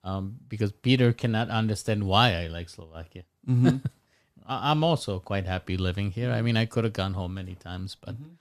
Um, because Peter cannot understand why I like Slovakia. Mm-hmm. I'm also quite happy living here. I mean, I could have gone home many times, but